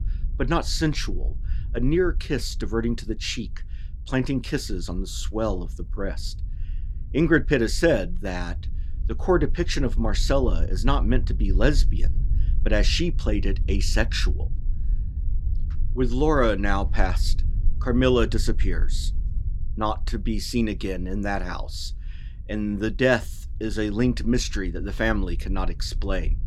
but not sensual; a near kiss diverting to the cheek. Planting kisses on the swell of the breast. Ingrid Pitt has said that the core depiction of Marcella is not meant to be lesbian, but as she played it, asexual. With Laura now past, Carmilla disappears, not to be seen again in that house, and the death is a linked mystery that the family cannot explain.